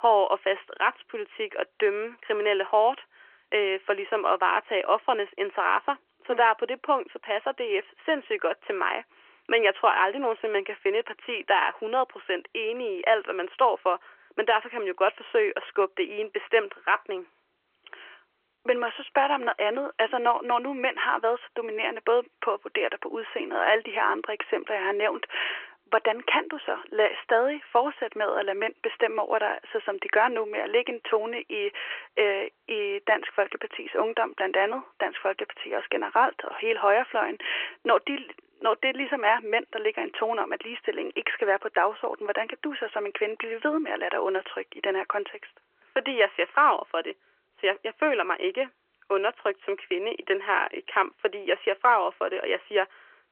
hård og fast retspolitik og dømme kriminelle hårdt, øh, for ligesom at varetage offernes interesser. Så okay. der på det punkt, så passer DF sindssygt godt til mig. Men jeg tror aldrig nogensinde, man kan finde et parti, der er 100% enige i alt, hvad man står for. Men derfor kan man jo godt forsøge at skubbe det i en bestemt retning. Men må jeg så spørge dig om noget andet? Altså, når, når nu mænd har været så dominerende, både på at vurdere dig på udseendet og alle de her andre eksempler, jeg har nævnt. Hvordan kan du så lade, stadig fortsætte med at lade mænd bestemme over dig, så som de gør nu med at lægge en tone i, øh, i Dansk Folkeparti's ungdom, blandt andet Dansk Folkeparti også generelt og hele højrefløjen, når de når det ligesom er mænd, der ligger en tone om, at ligestilling ikke skal være på dagsordenen, hvordan kan du så som en kvinde blive ved med at lade dig undertrykke i den her kontekst? Fordi jeg ser fra over for det. Så jeg, jeg føler mig ikke undertrykt som kvinde i den her kamp, fordi jeg ser fra over for det, og jeg siger,